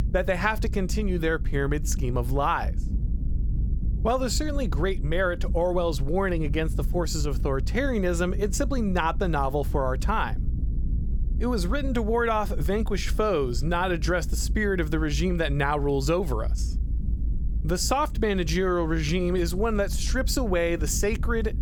that they have to continue their pyramid scheme of lies. While there's certainly great merit to Orwell's warning against the forces of authoritarianism, it's simply not the novel for our time. It was written to ward off vanquished foes, not address the spirit of the regime that now rules over us. The soft managerial regime is one that strips away the sacred,